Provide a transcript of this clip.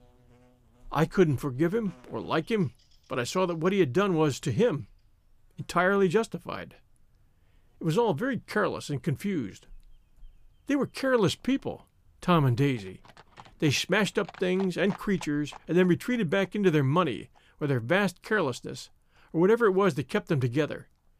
I couldn't forgive him or like him, but I saw that what he had done was, to him, entirely justified. It was all very careless and confused. They were careless people, Tom and Daisy. They smashed up things and creatures and then retreated back into their money or their vast carelessness or whatever it was that kept them together